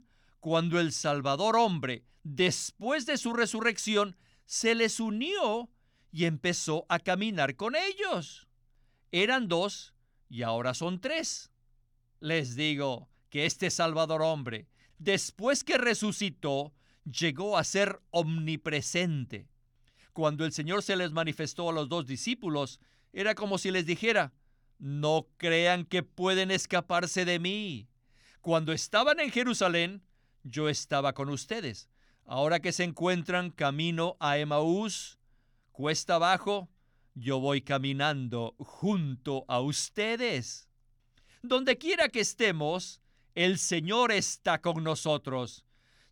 cuando el Salvador hombre, después de su resurrección, se les unió y empezó a caminar con ellos. Eran dos y ahora son tres. Les digo que este Salvador hombre, después que resucitó, llegó a ser omnipresente. Cuando el Señor se les manifestó a los dos discípulos, era como si les dijera, no crean que pueden escaparse de mí. Cuando estaban en Jerusalén, yo estaba con ustedes. Ahora que se encuentran, camino a Emaús. Cuesta abajo, yo voy caminando junto a ustedes. Donde quiera que estemos, el Señor está con nosotros.